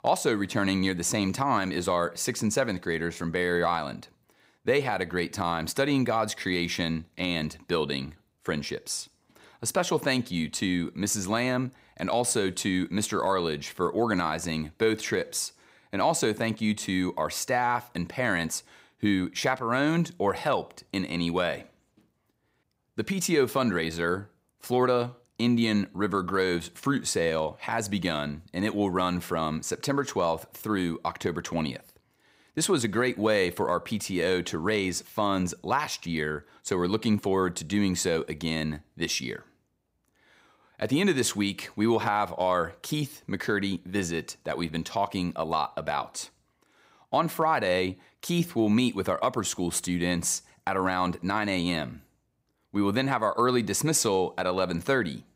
Also, returning near the same time is our 6th and 7th graders from Barrier Island. They had a great time studying God's creation and building friendships. A special thank you to Mrs. Lamb and also to Mr. Arledge for organizing both trips. And also thank you to our staff and parents who chaperoned or helped in any way. The PTO fundraiser, Florida Indian River Groves Fruit Sale, has begun and it will run from September 12th through October 20th this was a great way for our pto to raise funds last year so we're looking forward to doing so again this year at the end of this week we will have our keith mccurdy visit that we've been talking a lot about on friday keith will meet with our upper school students at around 9 a.m we will then have our early dismissal at